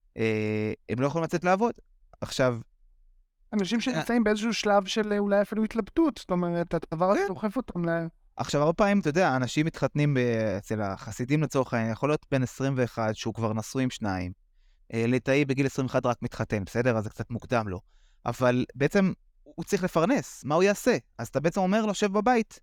הם לא יכולים לצאת לעבוד. עכשיו, אנשים אני... שנמצאים באיזשהו שלב של אולי אפילו התלבטות, זאת אומרת, הדבר הזה כן. אוכף אותם ל... עכשיו, הרבה פעמים, אתה יודע, אנשים מתחתנים אצל ב... החסידים לצורך העניין, יכול להיות בן 21 שהוא כבר נשוא עם שניים, לתאי בגיל 21 רק מתחתן, בסדר? אז זה קצת מוקדם לו. אבל בעצם הוא צריך לפרנס, מה הוא יעשה? אז אתה בעצם אומר לו, שב בבית.